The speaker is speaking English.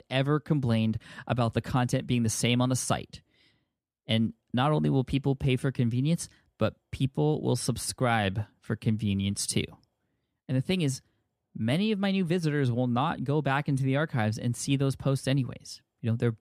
ever complained about the content being the same on the site. And not only will people pay for convenience, but people will subscribe for convenience too. And the thing is, many of my new visitors will not go back into the archives and see those posts anyways. You know, they're